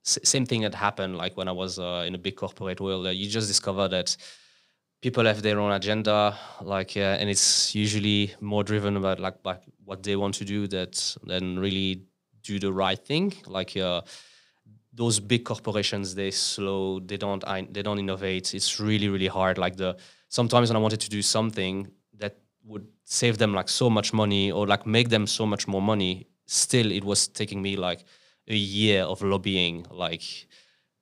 S- same thing that happened like when i was uh, in a big corporate world uh, you just discover that people have their own agenda like uh, and it's usually more driven about like by what they want to do that than really do the right thing like uh, those big corporations they slow they don't I, they don't innovate it's really really hard like the sometimes when i wanted to do something that would save them like so much money or like make them so much more money still it was taking me like year of lobbying like